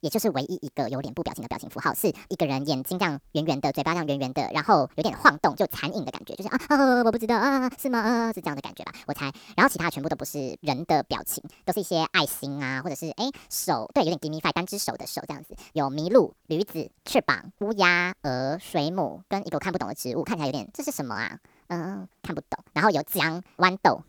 也就是唯一一个有脸部表情的表情符号，是一个人眼睛这样圆圆的，嘴巴这样圆圆的，然后有点晃动，就残影的感觉，就是啊、哦、我不知道啊，是吗？啊，是这样的感觉吧，我猜。然后其他的全部都不是人的表情，都是一些爱心啊，或者是哎、欸、手，对，有点 give me five 单只手的手这样子，有麋鹿、驴子。翅膀、乌鸦、鹅、水母跟一个我看不懂的植物，看起来有点这是什么啊？嗯，看不懂。然后有姜、豌豆